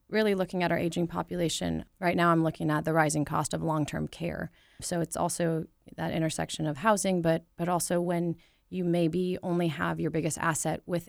really looking at our aging population right now i'm looking at the rising cost of long-term care so it's also that intersection of housing but but also when you maybe only have your biggest asset